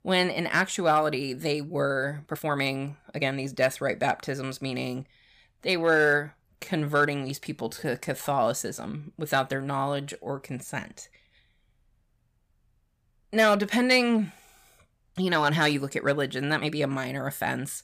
when in actuality they were performing again these death rite baptisms meaning they were converting these people to Catholicism without their knowledge or consent now depending you know on how you look at religion that may be a minor offense